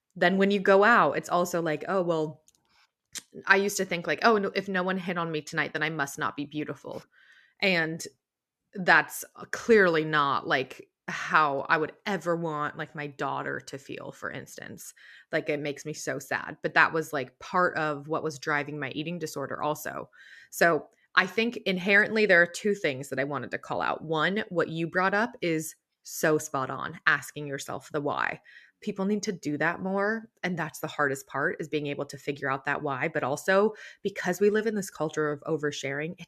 Then when you go out, it's also like, oh, well, I used to think, like, oh, if no one hit on me tonight, then I must not be beautiful. And that's clearly not like how I would ever want, like, my daughter to feel, for instance. Like, it makes me so sad. But that was like part of what was driving my eating disorder, also. So I think inherently there are two things that I wanted to call out. One, what you brought up is so spot on, asking yourself the why. People need to do that more. And that's the hardest part is being able to figure out that why. But also, because we live in this culture of oversharing,